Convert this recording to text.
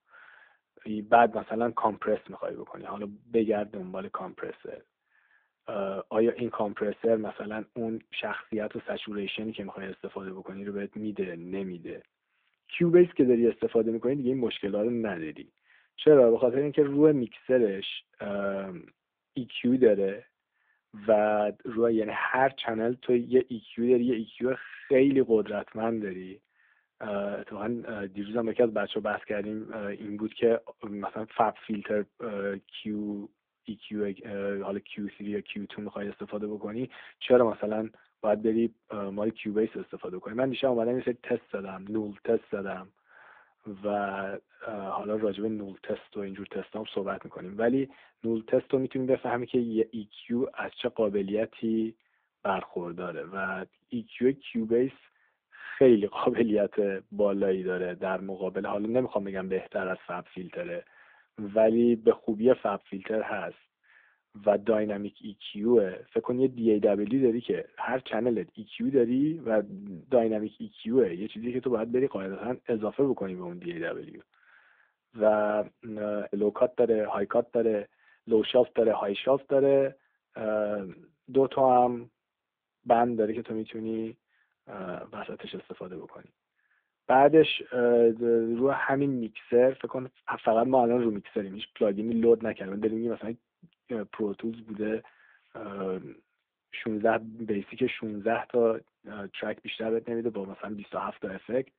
بعد مثلا کامپرس میخوای بکنی حالا بگرد دنبال کامپرسر آیا این کامپرسر مثلا اون شخصیت و سچوریشن که میخوای استفاده بکنی رو بهت میده نمیده کیو بیس که داری استفاده میکنی دیگه این مشکلات رو نداری چرا بخاطر اینکه روی میکسرش ایکیو داره و روی یعنی هر چنل تو یه ایکیو داری یه ایکیو خیلی قدرتمند داری اتفاقا دیروز هم که از بچه ها بحث کردیم این بود که مثلا فب فیلتر Q EQ حالا Q3 یا Q2 میخوای استفاده بکنی چرا مثلا باید بری مال Qbase استفاده کنی من دیشب اومدم یه سری تست زدم نول تست زدم و حالا راجبه نول تست و اینجور تست هم صحبت میکنیم ولی نول تست رو میتونیم بفهمی که یه EQ از چه قابلیتی برخورداره و EQ Qbase خیلی قابلیت بالایی داره در مقابل حالا نمیخوام بگم بهتر از فب فیلتره ولی به خوبی فب فیلتر هست و داینامیک ای کیوه. فکر کن یه دی ای داری که هر چنلت ای کیو داری و داینامیک ای کیوه. یه چیزی که تو باید بری قاعدتا اضافه بکنی به اون دی ای دابلیو. و لو کات داره های کات داره لو شافت داره های شلف داره دو تا هم بند داره که تو میتونی وسطش استفاده بکنی بعدش رو همین میکسر فکر کن فقط ما الان رو میکسریم هیچ پلاگینی لود نکردیم داریم میگیم مثلا پرو تولز بوده 16 بیسیک 16 تا ترک بیشتر بهت نمیده با مثلا 27 تا افکت